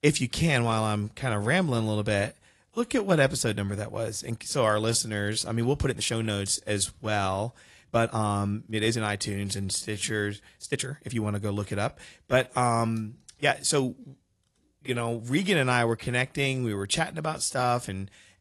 If you can, while I'm kind of rambling a little bit, look at what episode number that was. And so our listeners, I mean, we'll put it in the show notes as well. But um it is in iTunes and Stitcher's Stitcher, if you want to go look it up. But um yeah, so you know, Regan and I were connecting, we were chatting about stuff and